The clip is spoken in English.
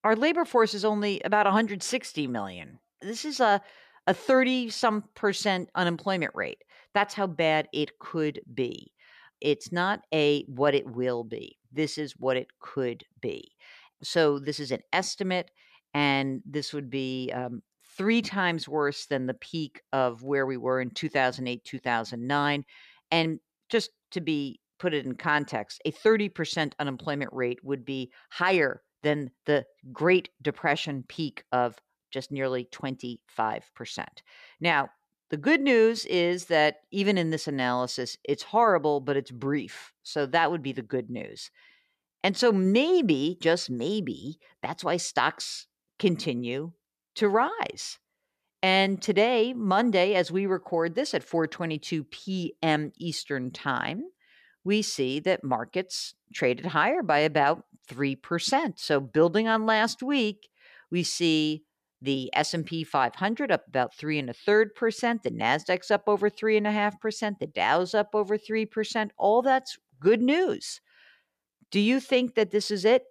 Our labor force is only about one hundred sixty million. This is a a thirty-some percent unemployment rate. That's how bad it could be. It's not a what it will be. This is what it could be so this is an estimate and this would be um, three times worse than the peak of where we were in 2008-2009 and just to be put it in context a 30% unemployment rate would be higher than the great depression peak of just nearly 25% now the good news is that even in this analysis it's horrible but it's brief so that would be the good news and so maybe just maybe that's why stocks continue to rise and today monday as we record this at 4.22 p.m eastern time we see that markets traded higher by about 3% so building on last week we see the s&p 500 up about 3.3% the nasdaq's up over 3.5% the dow's up over 3% all that's good news do you think that this is it?